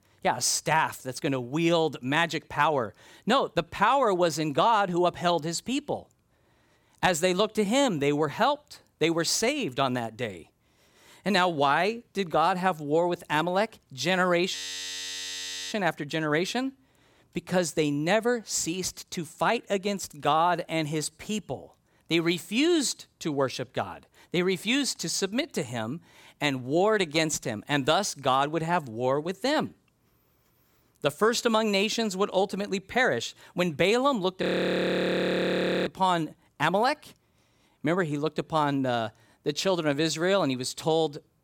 yeah a staff that's going to wield magic power. No, the power was in God who upheld His people. As they looked to Him, they were helped. They were saved on that day. And now, why did God have war with Amalek generation after generation? Because they never ceased to fight against God and His people. They refused to worship God. They refused to submit to Him and warred against him, and thus God would have war with them. The first among nations would ultimately perish. When Balaam looked upon Amalek remember he looked upon uh, the children of Israel, and he was told